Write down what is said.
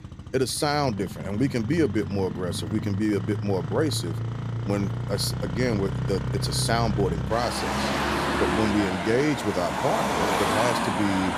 It'll sound different, and we can be a bit more aggressive. We can be a bit more abrasive when, again, the, it's a soundboarding process. But when we engage with our partner, it has to be